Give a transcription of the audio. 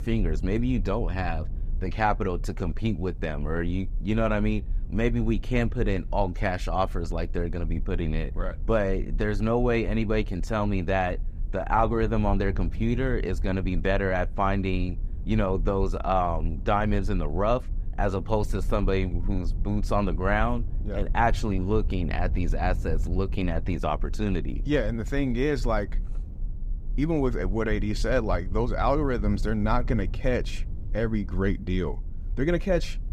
fingers maybe you don't have the capital to compete with them or you, you know what i mean maybe we can put in all cash offers like they're going to be putting it right. but there's no way anybody can tell me that the algorithm on their computer is going to be better at finding you know those um, diamonds in the rough as opposed to somebody who's boots on the ground yeah. and actually looking at these assets looking at these opportunities yeah and the thing is like even with what AD said like those algorithms they're not going to catch every great deal they're going to catch